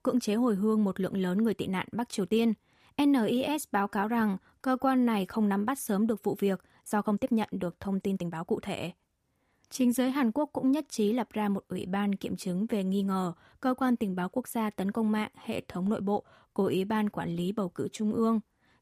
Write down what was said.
cưỡng chế hồi hương một lượng lớn người tị nạn Bắc Triều Tiên, NIS báo cáo rằng cơ quan này không nắm bắt sớm được vụ việc do không tiếp nhận được thông tin tình báo cụ thể. Chính giới Hàn Quốc cũng nhất trí lập ra một ủy ban kiểm chứng về nghi ngờ cơ quan tình báo quốc gia tấn công mạng hệ thống nội bộ của Ủy ban Quản lý Bầu cử Trung ương,